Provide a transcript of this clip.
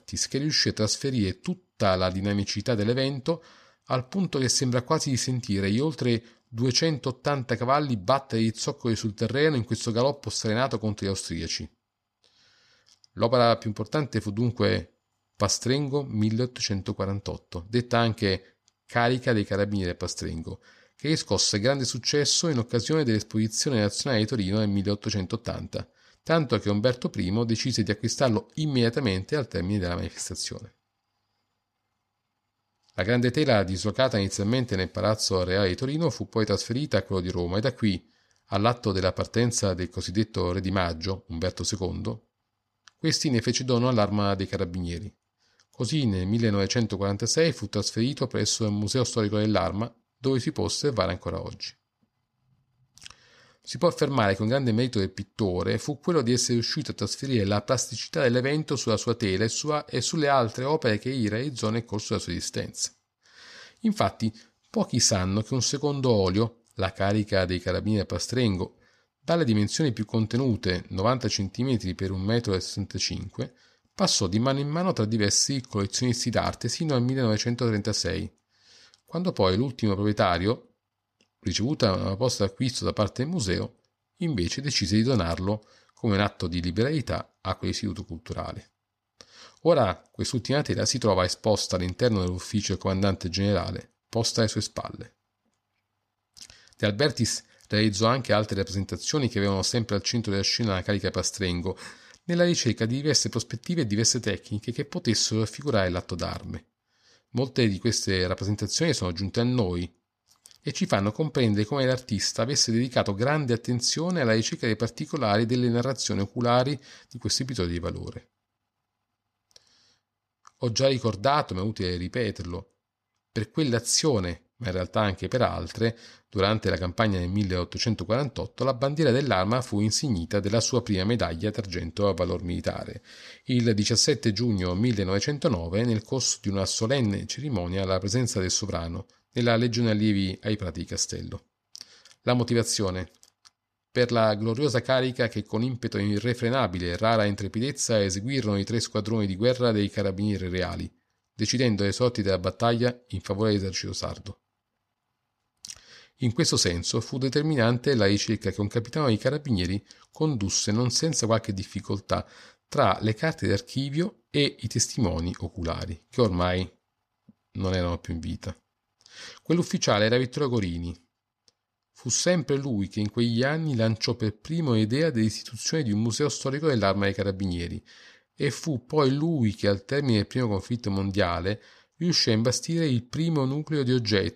che riuscì a trasferire tutta la dinamicità dell'evento al punto che sembra quasi di sentire gli oltre 280 cavalli battere i zoccoli sul terreno in questo galoppo strenato contro gli austriaci. L'opera più importante fu dunque Pastrengo 1848, detta anche Carica dei Carabinieri del Pastrengo, che riscosse grande successo in occasione dell'Esposizione Nazionale di Torino nel 1880. Tanto che Umberto I decise di acquistarlo immediatamente al termine della manifestazione. La grande tela, dislocata inizialmente nel Palazzo Reale di Torino, fu poi trasferita a quello di Roma, e da qui, all'atto della partenza del cosiddetto Re di Maggio, Umberto II, questi ne fece dono all'arma dei Carabinieri. Così, nel 1946, fu trasferito presso il Museo Storico dell'Arma, dove si può vale ancora oggi. Si può affermare che un grande merito del pittore fu quello di essere riuscito a trasferire la plasticità dell'evento sulla sua tela e sulle altre opere che i realizzò nel corso della sua esistenza. Infatti, pochi sanno che un secondo olio, la carica dei carabini a Pastrengo, dalle dimensioni più contenute 90 cm x 1,65 m, passò di mano in mano tra diversi collezionisti d'arte sino al 1936, quando poi l'ultimo proprietario Ricevuta una posta d'acquisto da parte del museo, invece decise di donarlo come un atto di liberalità a quell'istituto culturale. Ora, quest'ultima tela si trova esposta all'interno dell'ufficio del comandante generale, posta alle sue spalle. De Albertis realizzò anche altre rappresentazioni che avevano sempre al centro della scena la carica Pastrengo, nella ricerca di diverse prospettive e diverse tecniche che potessero raffigurare l'atto d'arme. Molte di queste rappresentazioni sono giunte a noi. E ci fanno comprendere come l'artista avesse dedicato grande attenzione alla ricerca dei particolari delle narrazioni oculari di questi episodi di valore. Ho già ricordato, ma è utile ripeterlo, per quell'azione, ma in realtà anche per altre, durante la campagna del 1848, la bandiera dell'arma fu insignita della sua prima medaglia d'argento a valor militare il 17 giugno 1909, nel corso di una solenne cerimonia alla presenza del sovrano. Nella Legione Allievi ai Prati di Castello. La motivazione? Per la gloriosa carica che, con impeto irrefrenabile e rara intrepidezza, eseguirono i tre squadroni di guerra dei Carabinieri Reali, decidendo le sorti della battaglia in favore dell'esercito sardo. In questo senso fu determinante la ricerca che un capitano dei Carabinieri condusse, non senza qualche difficoltà, tra le carte d'archivio e i testimoni oculari, che ormai non erano più in vita. Quell'ufficiale era Vittorio Gorini. Fu sempre lui che in quegli anni lanciò per primo l'idea dell'istituzione di un museo storico dell'arma dei carabinieri e fu poi lui che, al termine del primo conflitto mondiale, riuscì a imbastire il primo nucleo di